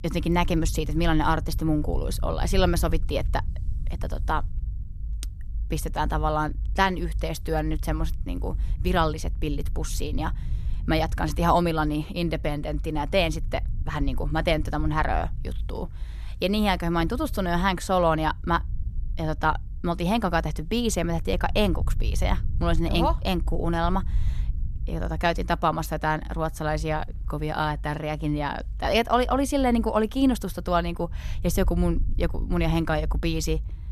jotenkin näkemys siitä, että millainen artisti mun kuuluisi olla. Ja silloin me sovittiin, että, että tota, pistetään tavallaan tämän yhteistyön nyt semmoiset niinku viralliset pillit pussiin ja mä jatkan sitten ihan omillani independenttinä ja teen sitten vähän niin kuin, mä teen tätä mun häröä juttua. Ja niihin mäin mä olin tutustunut jo Hank Soloon ja mä, ja tota, me oltiin tehty biisejä mä me tehtiin eka enkuks biisejä. Mulla oli sinne enku enkku-unelma. Ja tota, käytiin tapaamassa jotain ruotsalaisia kovia A-R-iäkin ja Ja Oli, oli, silleen, niin kun, oli kiinnostusta tuo, niin kun, ja sitten joku, joku mun, ja Henkan oli, joku biisi